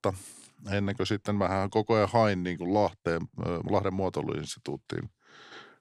ennen kuin sitten vähän koko ajan hain niin kuin Lahteen, Lahden muotoiluinstituuttiin